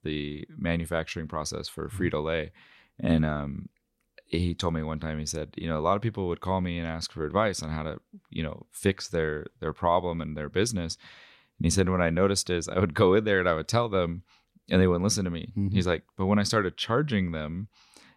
the manufacturing process for free lay And um, he told me one time, he said, you know, a lot of people would call me and ask for advice on how to, you know, fix their, their problem and their business. And he said, what I noticed is I would go in there and I would tell them and they wouldn't listen to me. Mm-hmm. He's like, but when I started charging them,